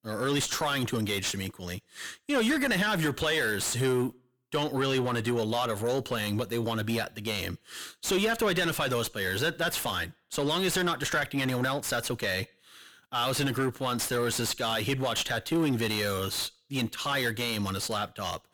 or at least trying to engage them equally you know you're gonna have your players who don't really want to do a lot of role playing, but they want to be at the game. So you have to identify those players. That, that's fine, so long as they're not distracting anyone else. That's okay. I was in a group once. There was this guy. He'd watch tattooing videos the entire game on his laptop,